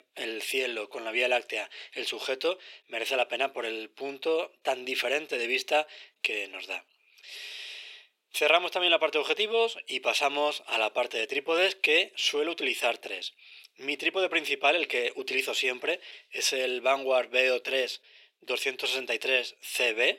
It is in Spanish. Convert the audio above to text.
el cielo con la Vía Láctea, el sujeto merece la pena por el punto tan diferente de vista que nos da. Cerramos también la parte de objetivos y pasamos a la parte de trípodes, que suelo utilizar tres. Mi trípode principal, el que utilizo siempre, es el Vanguard BO3-263CB.